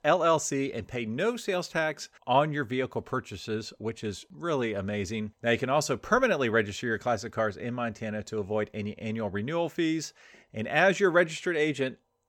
llc and pay no sales tax on your vehicle purchases, which is really amazing. now you can also permanently register your classic cars in montana to avoid any annual renewal fees. and as your registered agent,